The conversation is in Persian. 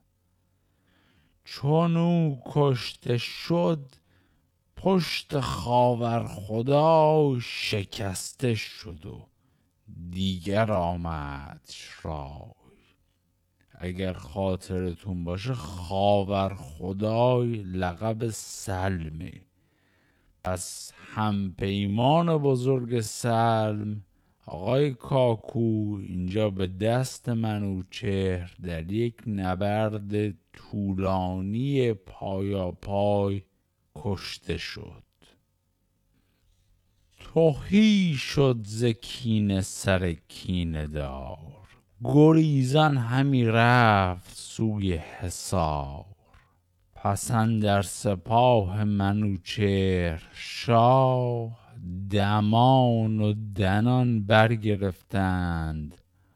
چون او کشته شد پشت خاور خدا شکسته شد و دیگر آمد شرای اگر خاطرتون باشه خاور خدای لقب سلمه پس همپیمان بزرگ سلم آقای کاکو اینجا به دست منوچهر در یک نبرد طولانی پایا پای کشته شد توهی شد زکین سر کینه دار گریزان همی رفت سوی حصار. پس در سپاه منوچهر شاه دمان و دنان برگرفتند